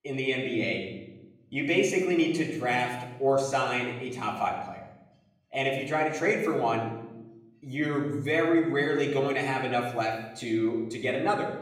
in the NBA. You basically need to draft or sign a top five player. And if you try to trade for one, you're very rarely going to have enough left to, to get another